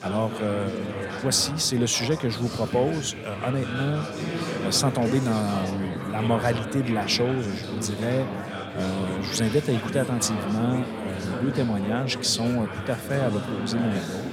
Alors, euh, voici, c'est le sujet que je vous propose. Euh, honnêtement, euh, sans tomber dans l- la moralité de la chose, je vous dirais, euh, je vous invite à écouter attentivement euh, les deux témoignages qui sont tout à fait à l'opposé l'un de